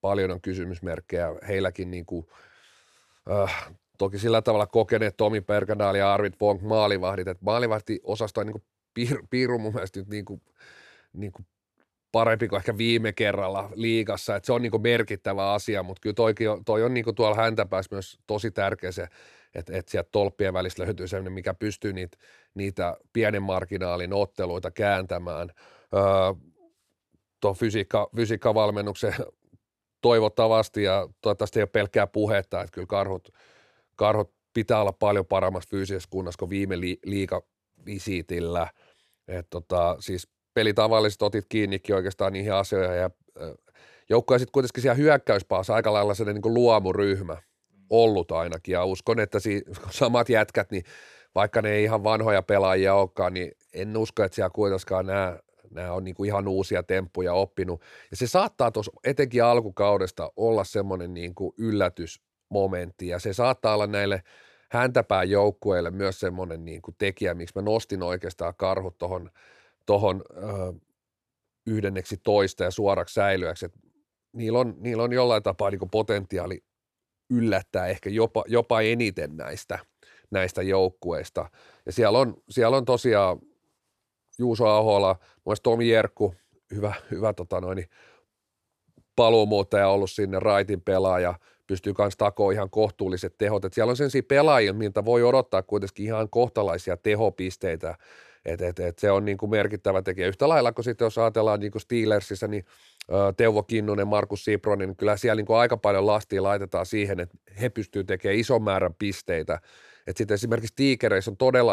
Paljon on kysymysmerkkejä. Heilläkin niinku, äh, toki sillä tavalla kokeneet Tomi Bergkanaal ja Arvid Vonk maalivahdit, maalivahti maalivahdin osasto ei parempi kuin ehkä viime kerralla liigassa. Se on niinku, merkittävä asia, mutta kyllä toi, toi on niinku, tuolla häntä päässä myös tosi tärkeä se, että et sieltä tolppien välissä löytyy sellainen, mikä pystyy niitä, niitä pienen marginaalin otteluita kääntämään äh, toi fysiikka, fysiikkavalmennuksen toivottavasti ja toivottavasti ei ole pelkkää puhetta, että kyllä karhut, karhut pitää olla paljon paremmassa fyysisessä kunnassa kuin viime liika liikavisiitillä. Et tota, siis pelitavallisesti otit kiinnikin oikeastaan niihin asioihin ja äh, joukkoja sitten kuitenkin siellä hyökkäyspaassa aika lailla sellainen niin luomuryhmä ollut ainakin ja uskon, että siis, samat jätkät, niin vaikka ne ei ihan vanhoja pelaajia olekaan, niin en usko, että siellä kuitenkaan nämä Nämä on niin kuin ihan uusia temppuja oppinut ja se saattaa tuossa etenkin alkukaudesta olla semmoinen niin yllätysmomentti ja se saattaa olla näille häntäpääjoukkueille myös semmoinen niin tekijä, miksi mä nostin oikeastaan karhut tuohon tohon, yhdenneksi toista ja suoraksi säilyäksi. Et niillä, on, niillä on jollain tapaa niin kuin potentiaali yllättää ehkä jopa, jopa eniten näistä, näistä joukkueista ja siellä on, siellä on tosiaan, Juuso Ahola, muista Tomi Jerkku, hyvä, hyvä tota noin, ollut sinne, raitin pelaaja, pystyy myös takoon ihan kohtuulliset tehot. Et siellä on sen pelaajia, miltä voi odottaa kuitenkin ihan kohtalaisia tehopisteitä. Et, et, et se on niinku merkittävä tekijä. Yhtä lailla, kun sitten jos ajatellaan niin Steelersissä, niin Teuvo Kinnunen, Markus Sipronin, niin kyllä siellä niinku aika paljon lastia laitetaan siihen, että he pystyvät tekemään ison määrän pisteitä esimerkiksi tiikereissä on todella